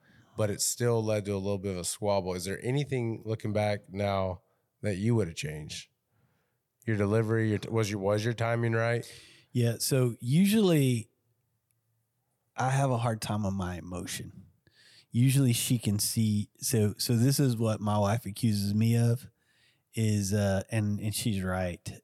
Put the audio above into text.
But it still led to a little bit of a squabble. Is there anything looking back now that you would have changed? Your delivery, your t- was your was your timing right? Yeah. So usually, I have a hard time on my emotion. Usually, she can see. So so this is what my wife accuses me of. Is uh and and she's right.